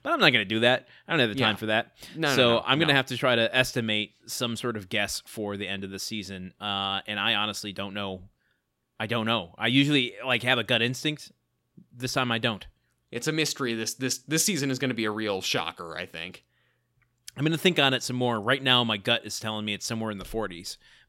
but I'm not gonna do that. I don't have the time yeah. for that. No, so no, no, no, I'm no. gonna have to try to estimate some sort of guess for the end of the season. Uh, and I honestly don't know. I don't know. I usually like have a gut instinct. This time I don't. It's a mystery. This this this season is gonna be a real shocker, I think. I'm gonna think on it some more. Right now my gut is telling me it's somewhere in the forties.